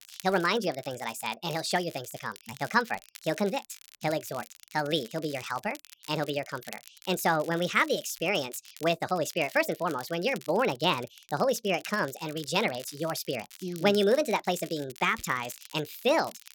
He'll remind you of the things that I said and he'll show you things to come. Right. He'll comfort, he'll convict, he'll exhort, he'll lead, he'll be your helper and he'll be your comforter. And so, when we have the experience with the Holy Spirit, first and foremost, when you're born again, the Holy Spirit comes and regenerates your spirit. Mm-hmm. When you move into that place of being baptized and filled